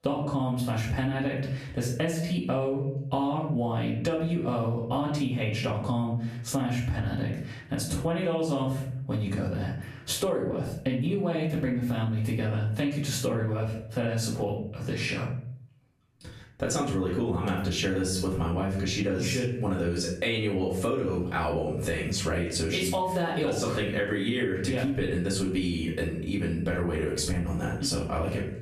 slash penaddict. That's S T O R Y W O R T H dot com slash penaddict. That's $20 off. When you go there, story worth a new way to bring the family together. Thank you to Storyworth for their support of this show. That sounds really cool. I'm going to have to share this with my wife because she does one of those annual photo album things, right? So it's she of that does something every year to yeah. keep it. And this would be an even better way to expand on that. Mm-hmm. So I like it.